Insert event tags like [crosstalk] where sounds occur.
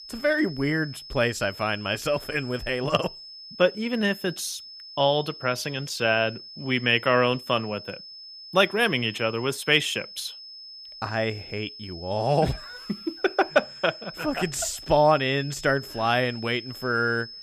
it's a very weird place I find myself in with Halo. But even if it's all depressing and sad, we make our own fun with it, like ramming each other with spaceships. I hate you all. [laughs] [laughs] Fucking spawn in, start flying, waiting for